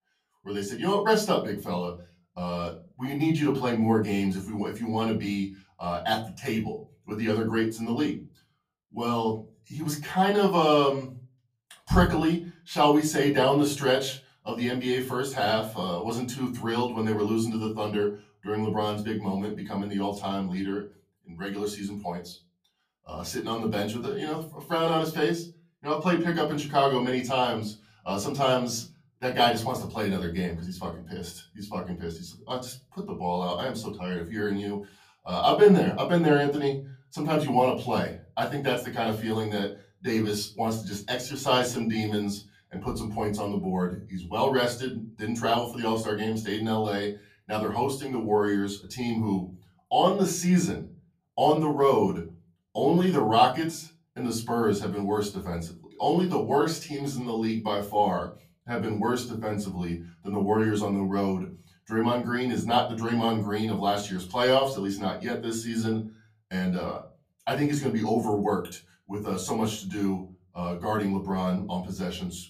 where they said, "You know what? Rest up, big fella. Uh, we need you to play more games if we if you want to be uh, at the table with the other greats in the league." Well, he was kind of um, prickly, shall we say, down the stretch of the NBA first half. Uh, wasn't too thrilled when they were losing to the Thunder during LeBron's big moment, becoming the all time leader. In regular season points, uh, sitting on the bench with a you know frown on his face. You know, I've played pickup in Chicago many times. Uh, sometimes that guy just wants to play another game because he's fucking pissed. He's fucking pissed. He's like, oh, just put the ball out. I am so tired of hearing you. Uh, I've been there. I've been there, Anthony. Sometimes you want to play. I think that's the kind of feeling that Davis wants to just exercise some demons and put some points on the board. He's well rested, didn't travel for the All-Star game, stayed in LA. Now they're hosting the Warriors, a team who on the season, on the road, only the Rockets and the Spurs have been worse defensively. Only the worst teams in the league by far have been worse defensively than the Warriors on the road. Draymond Green is not the Draymond Green of last year's playoffs, at least not yet this season. And uh, I think he's going to be overworked with uh, so much to do uh, guarding LeBron on possessions,